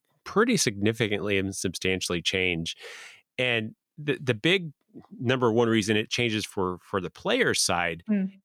pretty significantly and substantially change. And the the big number one reason it changes for for the player side mm.